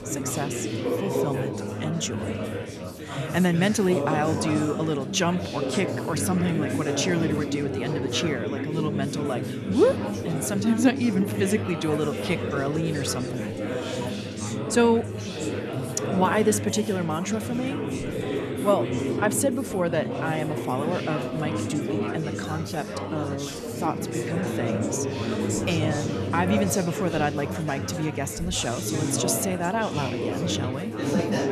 success. Fulfillment and joy. And then mentally, I'll do a little jump or kick or something like what a cheerleader would do at the end of the cheer, like a little mental, like whoop. And sometimes I even physically do a little kick or a lean or something. So, why this particular mantra for me? Well, I've said before that I am a follower of Mike Dooley and the concept of thoughts become things. And I've even said before that I'd like for Mike to be a guest on the show. So let's just say that out loud again, shall we?